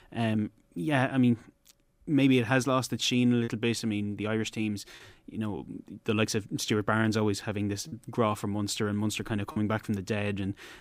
yeah i mean Maybe it has lost its sheen a little bit. I mean, the Irish teams, you know, the likes of Stuart Barnes always having this growl for Munster and Munster kind of coming back from the dead and,